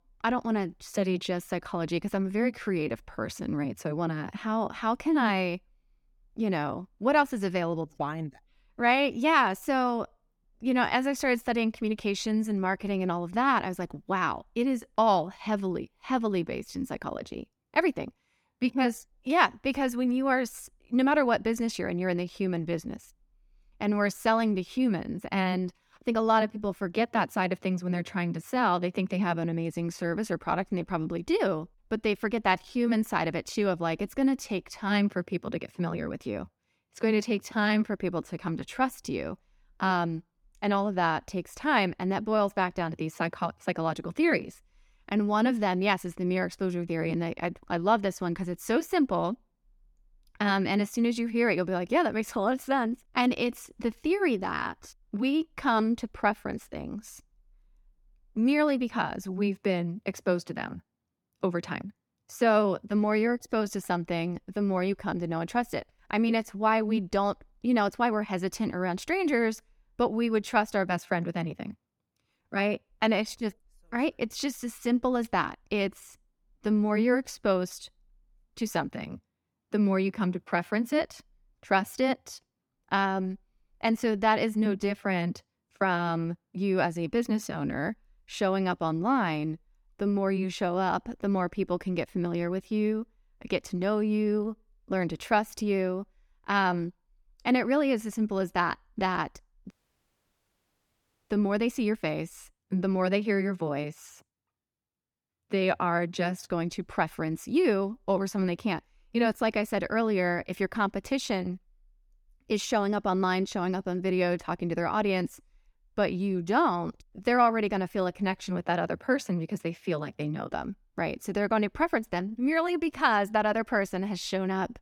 i don't want to study just psychology because i'm a very creative person right so i want to how how can i you know what else is available to find right yeah so you know, as I started studying communications and marketing and all of that, I was like, wow, it is all heavily, heavily based in psychology. Everything. Because, mm-hmm. yeah, because when you are, no matter what business you're in, you're in the human business and we're selling to humans. And I think a lot of people forget that side of things when they're trying to sell. They think they have an amazing service or product and they probably do, but they forget that human side of it too, of like, it's going to take time for people to get familiar with you, it's going to take time for people to come to trust you. Um, and all of that takes time. And that boils back down to these psycho- psychological theories. And one of them, yes, is the mere exposure theory. And they, I, I love this one because it's so simple. Um, and as soon as you hear it, you'll be like, yeah, that makes a lot of sense. And it's the theory that we come to preference things merely because we've been exposed to them over time. So the more you're exposed to something, the more you come to know and trust it. I mean, it's why we don't, you know, it's why we're hesitant around strangers but we would trust our best friend with anything right and it's just right it's just as simple as that it's the more you're exposed to something the more you come to preference it trust it um, and so that is no different from you as a business owner showing up online the more you show up the more people can get familiar with you get to know you learn to trust you um, and it really is as simple as that that the more they see your face, the more they hear your voice, they are just going to preference you over someone they can't. You know, it's like I said earlier if your competition is showing up online, showing up on video, talking to their audience, but you don't, they're already going to feel a connection with that other person because they feel like they know them, right? So they're going to preference them merely because that other person has shown up